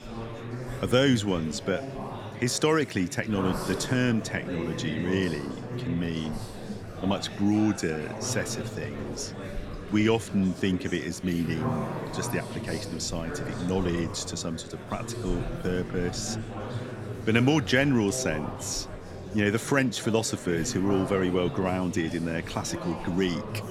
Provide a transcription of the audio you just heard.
Are those ones, but historically, technology, the term technology really can mean a much broader set of things. We often think of it as meaning just the application of scientific knowledge to some sort of practical purpose. But in a more general sense, you know, the French philosophers who were all very well grounded in their classical Greek